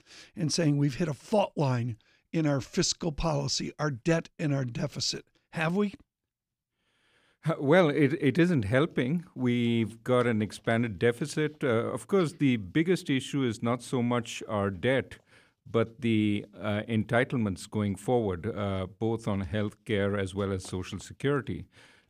and saying we've hit a fault line in our fiscal policy our debt and our deficit have we well, it, it isn't helping. We've got an expanded deficit. Uh, of course the biggest issue is not so much our debt, but the uh, entitlements going forward, uh, both on health care as well as social security.